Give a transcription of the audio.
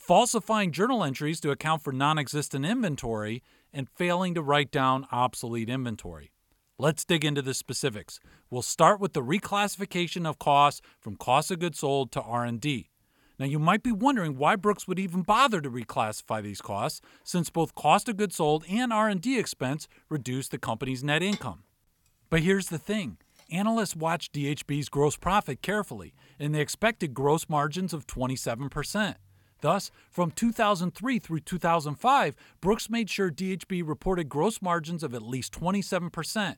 falsifying journal entries to account for non-existent inventory, and failing to write down obsolete inventory. Let's dig into the specifics. We'll start with the reclassification of costs from cost of goods sold to r&d. Now you might be wondering why Brooks would even bother to reclassify these costs since both cost of goods sold and r&d expense reduce the company's net income. But here's the thing. Analysts watched DHB's gross profit carefully and they expected gross margins of 27%. Thus, from 2003 through 2005, Brooks made sure DHB reported gross margins of at least